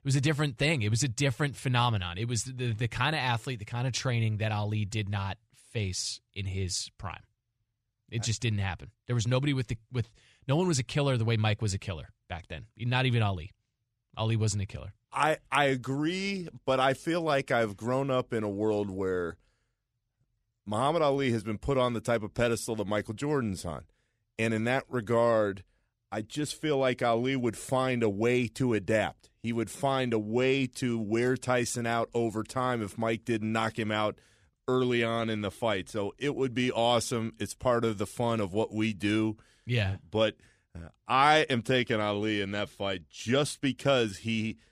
it was a different thing. It was a different phenomenon. It was the, the the kind of athlete, the kind of training that Ali did not face in his prime. It just didn't happen. There was nobody with the with no one was a killer the way Mike was a killer back then. Not even Ali. Ali wasn't a killer. I, I agree, but I feel like I've grown up in a world where Muhammad Ali has been put on the type of pedestal that Michael Jordan's on. And in that regard, I just feel like Ali would find a way to adapt. He would find a way to wear Tyson out over time if Mike didn't knock him out early on in the fight. So it would be awesome. It's part of the fun of what we do. Yeah. But. I am taking Ali in that fight just because he